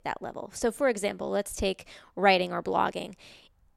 that level. So, for example, let's take writing or blogging.